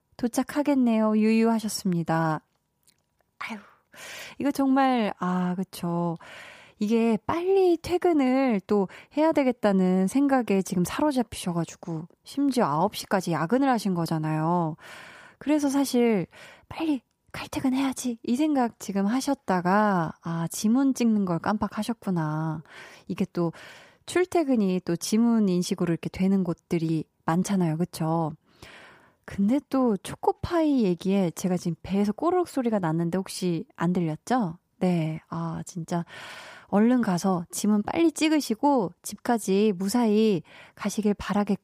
도착하겠네요. 유유 하셨습니다. 아유. 이거 정말 아, 그렇죠. 이게 빨리 퇴근을 또 해야 되겠다는 생각에 지금 사로잡히셔 가지고 심지어 9시까지 야근을 하신 거잖아요. 그래서 사실 빨리 칼퇴근 해야지 이 생각 지금 하셨다가 아, 지문 찍는 걸 깜빡하셨구나. 이게 또 출퇴근이 또 지문인식으로 이렇게 되는 곳들이 많잖아요. 그쵸? 근데 또 초코파이 얘기에 제가 지금 배에서 꼬르륵 소리가 났는데 혹시 안 들렸죠? 네. 아, 진짜. 얼른 가서 지문 빨리 찍으시고 집까지 무사히 가시길